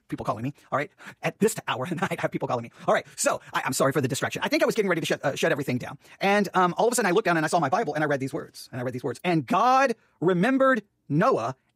people calling me. All right, At this t- hour and night, I have people calling me. All right, so I, I'm sorry for the distraction. I think I was getting ready to shut uh, shut everything down. And um, all of a sudden I looked down and I saw my Bible and I read these words and I read these words, and God remembered Noah.